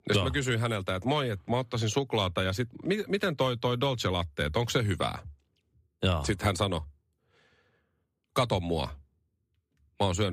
Ja sitten mä kysyin häneltä, että moi, että mä ottaisin suklaata, ja sitten mi- miten toi, toi dolce latte, onko se hyvää? Ja. Sitten hän sanoi kato mua, mä oon